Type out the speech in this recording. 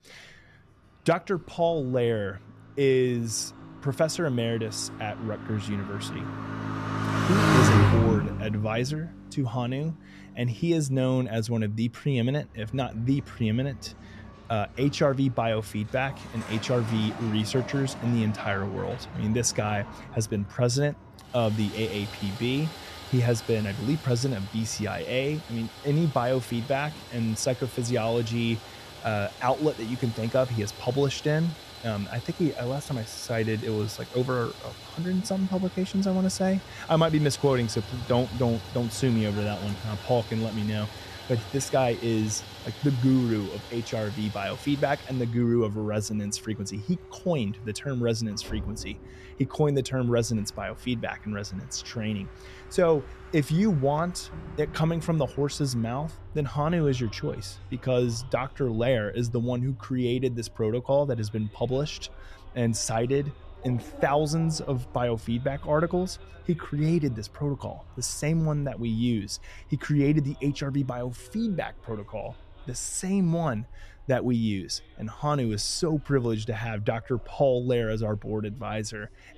Dr. Paul Lair is professor emeritus at Rutgers University. He is a board advisor to Hanu, and he is known as one of the preeminent, if not the preeminent, uh, HRV biofeedback and HRV researchers in the entire world. I mean, this guy has been president of the AAPB. He has been, I believe, president of BCIA. I mean, any biofeedback and psychophysiology uh, outlet that you can think of, he has published in. Um, I think he, last time I cited, it was like over a hundred and something publications, I want to say. I might be misquoting, so don't, don't, don't sue me over that one. Uh, Paul can let me know. But this guy is like the guru of HRV biofeedback and the guru of resonance frequency. He coined the term resonance frequency. He coined the term resonance biofeedback and resonance training. So, if you want it coming from the horse's mouth, then Hanu is your choice because Dr. Lair is the one who created this protocol that has been published and cited in thousands of biofeedback articles. He created this protocol, the same one that we use. He created the HRV biofeedback protocol the same one that we use and hanu is so privileged to have dr paul lair as our board advisor